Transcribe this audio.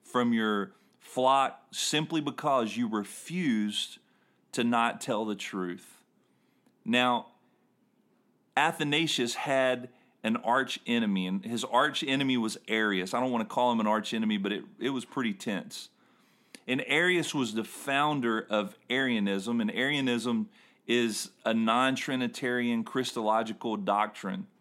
from your flock simply because you refused to not tell the truth. Now, Athanasius had an arch enemy, and his arch enemy was Arius. I don't want to call him an arch enemy, but it, it was pretty tense. And Arius was the founder of Arianism, and Arianism is a non Trinitarian Christological doctrine,